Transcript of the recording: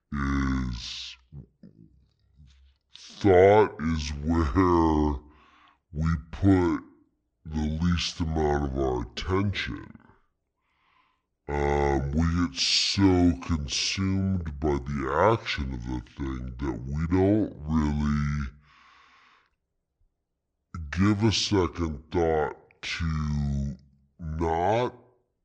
is thought is where we put the least amount of our attention um, we get so consumed by the action of the thing that we don't really give a second thought to not